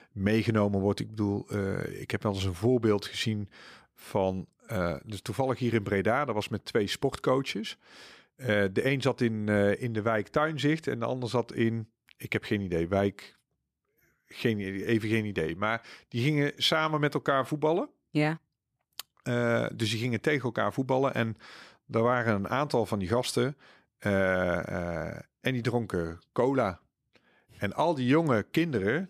meegenomen wordt. Ik bedoel, uh, ik heb wel eens een voorbeeld gezien van, uh, dus toevallig hier in Breda, dat was met twee sportcoaches. Uh, de een zat in, uh, in de wijk Tuinzicht en de ander zat in, ik heb geen idee, wijk. Geen, even geen idee. Maar die gingen samen met elkaar voetballen. Ja. Uh, dus die gingen tegen elkaar voetballen en er waren een aantal van die gasten uh, uh, en die dronken cola. En al die jonge kinderen